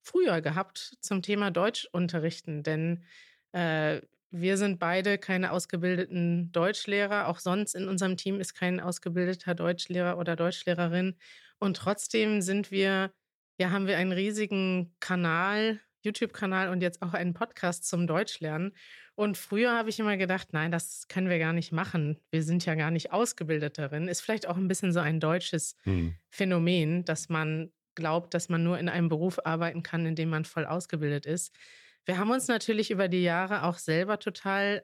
früher gehabt zum Thema Deutschunterrichten. Denn äh, wir sind beide keine ausgebildeten Deutschlehrer. Auch sonst in unserem Team ist kein ausgebildeter Deutschlehrer oder Deutschlehrerin. Und trotzdem sind wir, ja, haben wir einen riesigen Kanal, YouTube-Kanal und jetzt auch einen Podcast zum Deutschlernen. Und früher habe ich immer gedacht, nein, das können wir gar nicht machen. Wir sind ja gar nicht Ausgebildeterin. Ist vielleicht auch ein bisschen so ein deutsches hm. Phänomen, dass man glaubt, dass man nur in einem Beruf arbeiten kann, in dem man voll ausgebildet ist. Wir haben uns natürlich über die Jahre auch selber total